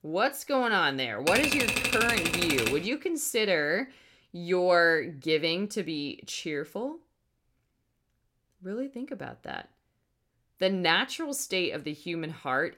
What's going on there? What is your current view? Would you consider your giving to be cheerful? Really think about that. The natural state of the human heart